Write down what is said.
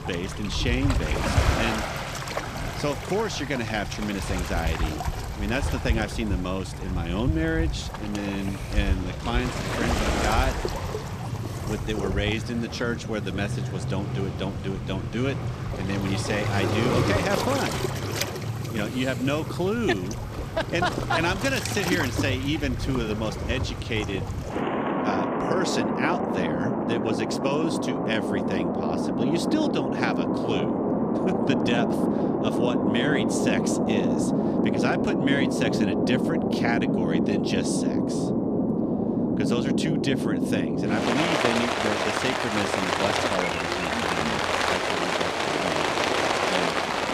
based and shame based and so of course you're going to have tremendous anxiety i mean that's the thing i've seen the most in my own marriage and then and the clients and friends i've got that were raised in the church where the message was don't do it don't do it don't do it and then when you say i do okay have fun you know you have no clue and and i'm going to sit here and say even to the most educated uh, person out there that was exposed to everything possible you still don't have a clue the depth of what married sex is because i put married sex in a different category than just sex because those are two different things and i believe they need their the sacredness and the blessed part of it is when it's in marriage that's what we both believe and